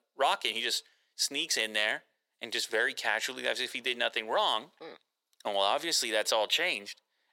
rocket. And he just sneaks in there and just very casually, as if he did nothing wrong. Mm. And well, obviously, that's all changed,